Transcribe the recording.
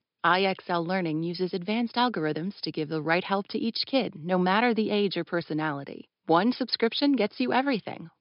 IXL Learning uses advanced algorithms to give the right help to each kid, no matter the age or personality. One subscription gets you everything.